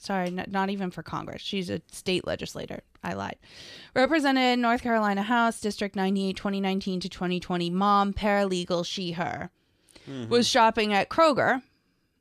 Sorry, n- not even for Congress. She's a state legislator. I lied. Represented North Carolina House District 98 2019 to 2020. Mom, paralegal, she her. Mm-hmm. Was shopping at Kroger